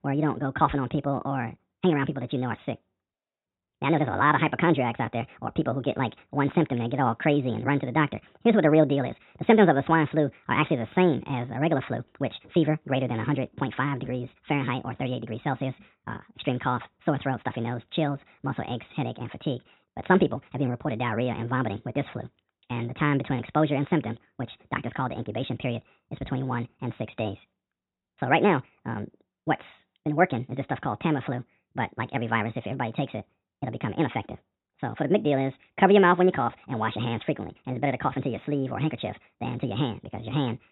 where you don't go coughing on people or hanging around people that you know are sick now i know there's a lot of hypochondriacs out there or people who get like one symptom and they get all crazy and run to the doctor here's what the real deal is the symptoms of the swine flu are actually the same as a regular flu, which fever greater than 100.5 degrees Fahrenheit or 38 degrees Celsius, uh, extreme cough, sore throat, stuffy nose, chills, muscle aches, headache, and fatigue. But some people have been reported diarrhea and vomiting with this flu. And the time between exposure and symptom, which doctors call the incubation period, is between one and six days. So, right now, um what's been working is this stuff called Tamiflu, but like every virus, if everybody takes it, it'll become ineffective. So for the big deal is cover your mouth when you cough and wash your hands frequently, and it's better to cough into your sleeve or handkerchief than to your hand because your hand